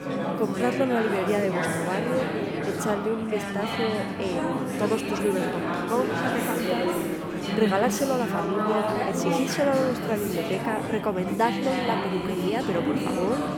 compradlo en la librería de vuestro barrio. Echarle un vistazo en todostuslibros.com si hace falta, regalárselo a la familia, exigírselo a vuestra biblioteca, recomendadlo en la peluquería, pero por favor,